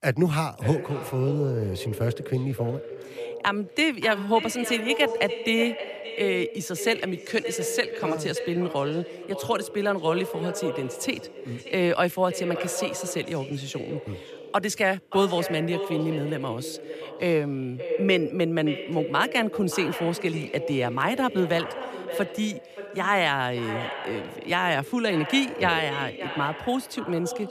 at nu har HK fået øh, sin første kvindelige formand? Jamen, det, jeg håber sådan set ikke, at, at det i sig selv, at mit køn i sig selv kommer ja. til at spille en rolle. Jeg tror, det spiller en rolle i forhold til identitet, mm. og i forhold til, at man kan se sig selv i organisationen. Mm. Og det skal både vores mandlige og kvindelige medlemmer også. Øhm, men, men man må meget gerne kunne se en forskel i, at det er mig, der er blevet valgt, fordi jeg er, øh, jeg er fuld af energi, jeg er et meget positivt menneske,